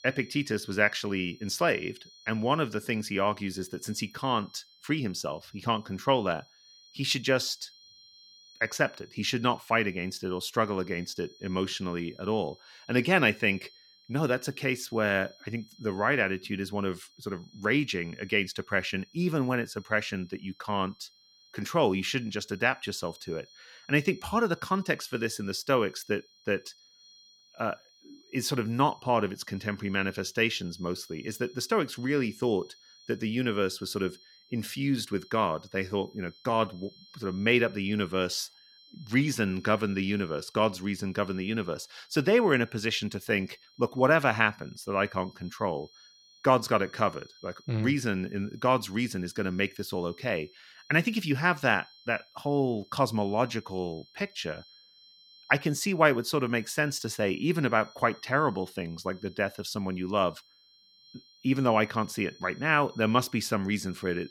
epictetus was actually enslaved and one of the things he argues is that since he can't free himself he can't control that he should just accept it he should not fight against it or struggle against it emotionally at all and again i think no that's a case where i think the right attitude is one of sort of raging against oppression even when it's oppression that you can't control you shouldn't just adapt yourself to it and i think part of the context for this in the stoics that that uh, is sort of not part of its contemporary manifestations mostly is that the stoics really thought that the universe was sort of infused with god they thought you know god sort of made up the universe reason governed the universe god's reason governed the universe so they were in a position to think look whatever happens that i can't control god's got it covered like mm-hmm. reason in god's reason is going to make this all okay and i think if you have that that whole cosmological picture I can see why it would sort of make sense to say, even about quite terrible things like the death of someone you love. Even though I can't see it right now, there must be some reason for it. it,